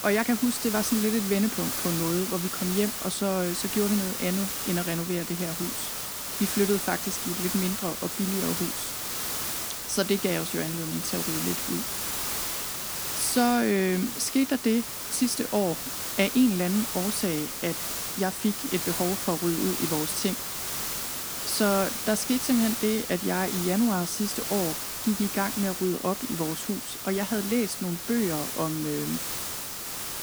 og jeg kan huske, det var sådan lidt et vendepunkt på en måde, hvor vi kom hjem, og så, øh, så gjorde vi noget andet end at renovere det her hus. Vi flyttede faktisk i et lidt mindre og billigere hus. Så det gav os jo anledning til at rydde lidt ud. Så øh, skete der det sidste år af en eller anden årsag, at jeg fik et behov for at rydde ud i vores ting. Så der skete simpelthen det, at jeg i januar sidste år gik i gang med at rydde op i vores hus, og jeg havde læst nogle bøger om